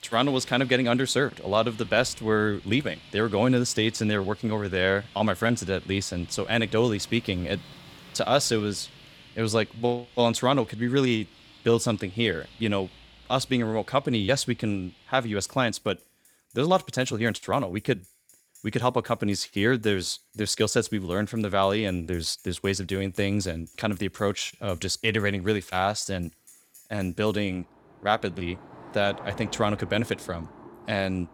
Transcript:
Toronto was kind of getting underserved. A lot of the best were leaving. They were going to the States and they were working over there. All my friends did at least. And so anecdotally speaking, it to us it was it was like, well, in Toronto, could we really build something here? You know, us being a remote company, yes, we can have US clients, but there's a lot of potential here in Toronto. We could we could help our companies here. There's there's skill sets we've learned from the valley and there's there's ways of doing things and kind of the approach of just iterating really fast and and building rapidly that i think toronto could benefit from and